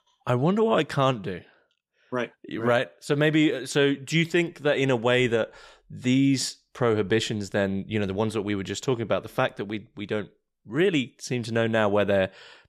I wonder what I can't do. Right, right, right, so maybe, so do you think that, in a way that these prohibitions, then you know the ones that we were just talking about, the fact that we we don't really seem to know now where they're